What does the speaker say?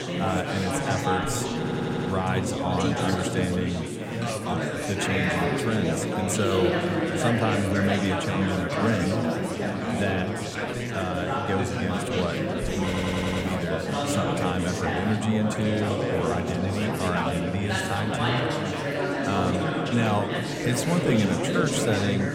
uh, and its efforts rides on understanding the the change in the trends, and so sometimes there may be a change in a trend that uh, goes against what we've either sunk time, effort and energy into or identity our identity is tied to. Um, now it's one thing in a church setting.